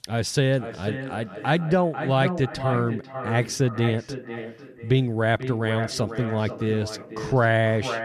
I said, I, I I don't like the term accident being wrapped around something like this, crash